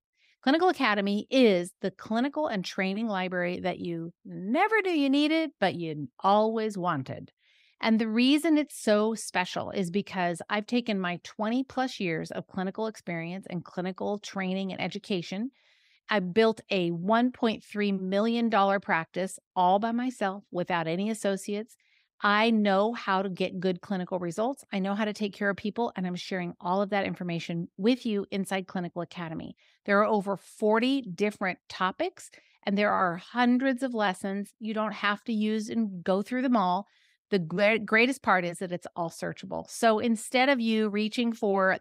Clinical Academy is the clinical and training library that you never knew you needed, but you always wanted. And the reason it's so special is because I've taken my 20 plus years of clinical experience and clinical training and education. I built a $1.3 million practice all by myself without any associates. I know how to get good clinical results. I know how to take care of people, and I'm sharing all of that information with you inside Clinical Academy. There are over 40 different topics, and there are hundreds of lessons. You don't have to use and go through them all. The greatest part is that it's all searchable. So instead of you reaching for